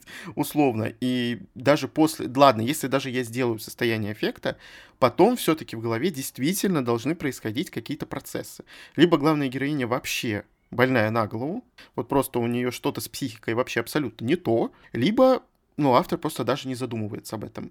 условно. И даже после... Ладно, если даже я сделаю состояние эффекта, потом все-таки в голове действительно должны происходить какие-то процессы. Либо главная героиня Вак Вообще больная на голову. Вот просто у нее что-то с психикой вообще абсолютно не то. Либо ну, автор просто даже не задумывается об этом.